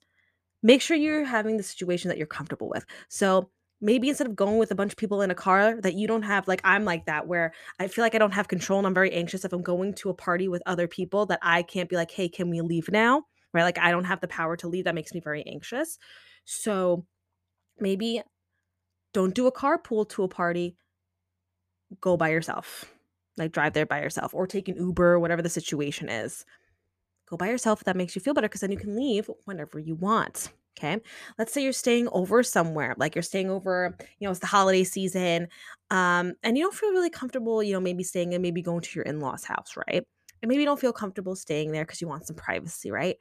make sure you're having the situation that you're comfortable with so Maybe instead of going with a bunch of people in a car that you don't have, like I'm like that, where I feel like I don't have control and I'm very anxious if I'm going to a party with other people that I can't be like, hey, can we leave now? Right? Like I don't have the power to leave. That makes me very anxious. So maybe don't do a carpool to a party. Go by yourself, like drive there by yourself or take an Uber, or whatever the situation is. Go by yourself. If that makes you feel better because then you can leave whenever you want. Okay. Let's say you're staying over somewhere. Like you're staying over. You know it's the holiday season, um, and you don't feel really comfortable. You know, maybe staying and maybe going to your in-laws' house, right? And maybe you don't feel comfortable staying there because you want some privacy, right?